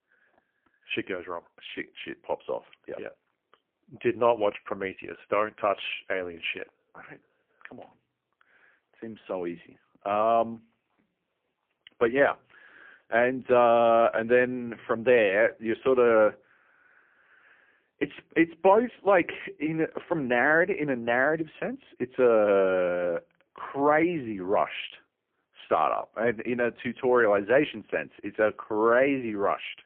shit goes wrong. Shit, shit pops off. Yeah. Yep. Did not watch Prometheus. Don't touch alien shit. Right. Come on It seems so easy. Um, but yeah and uh, and then from there you're sort of it's it's both like in from narrative in a narrative sense it's a crazy rushed startup and in a tutorialization sense it's a crazy rushed